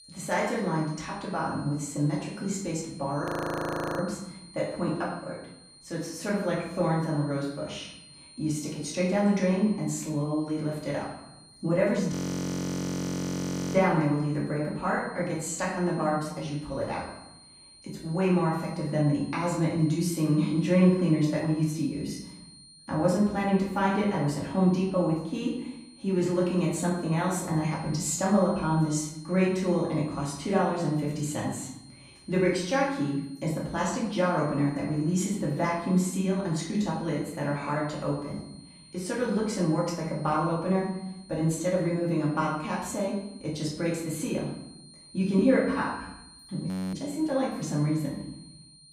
The sides are lined top to bottom with symmetrically spaced barbs that point upward, so it's sort of like thorns on a rose bush. You stick it straight down the drain and slowly lift it up. Whatever's down there will either break apart or get stuck on the barbs as you pull it out. It's way more effective than the asthma inducing drain cleaners that we used to use. I wasn't planning to find it. I was at Home Depot with Keith. He was looking at something else, and I happened to stumble upon this great tool, and it cost $2.50. The Bricks Jar Key is the plastic jar opener that releases the vacuum seal on screw top lids that are hard to open. It sort of looks and works like a bottle opener, but instead of removing a bottle cap, say, it just breaks the seal. You can hear it pop, which I seem to like for some reason,